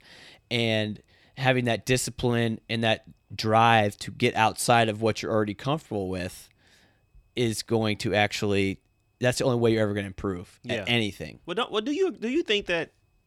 and having that discipline and that drive to get outside of what you're already comfortable with is going to actually, that's the only way you're ever going to improve yeah. at anything. Well, don't, well, do you, do you think that